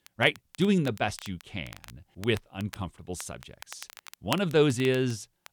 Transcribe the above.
right doing the best you can with uncomfortable subjects one of those is